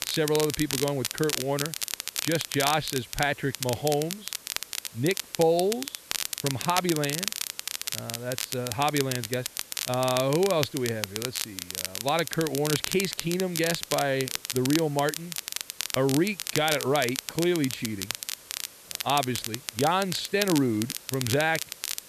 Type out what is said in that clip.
several other people going with Kurt Warner. Just Josh says Patrick Mahomes. Nick Foles from Hobbyland. Uh, that's uh, Hobbyland's guess. Uh, who else do we have here? Let's see. Uh, a lot of Kurt Warners. Case Keenum, guessed by The Real Martin. Arik got it right. Clearly cheating. Obviously, Jan Stenerud from Zach